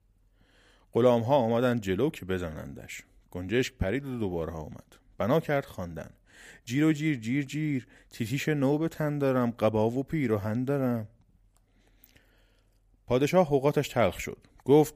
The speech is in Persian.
غلامها آمدند جلو که بزنندش گنجشک پرید و دوباره آمد بنا کرد خواندن جیر و جیر جیر جیر تیتیش نوبه تن دارم قباو و, پیر و هن دارم پادشاه حقاتش تلخ شد گفت